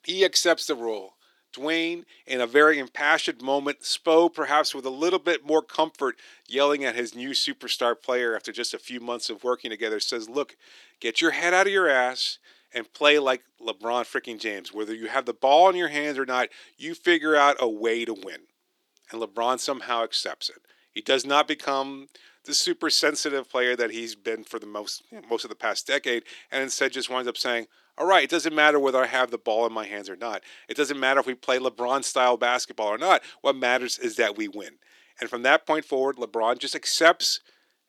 He accepts the role. Dwayne, in a very impassioned moment, Spo, perhaps with a little bit more comfort, yelling at his new superstar player after just a few months of working together, says, Look, get your head out of your ass and play like LeBron freaking James. Whether you have the ball in your hands or not, you figure out a way to win. And LeBron somehow accepts it. He does not become. The super sensitive player that he's been for the most you know, most of the past decade, and instead just winds up saying, "All right, it doesn't matter whether I have the ball in my hands or not. It doesn't matter if we play LeBron-style basketball or not. What matters is that we win." And from that point forward, LeBron just accepts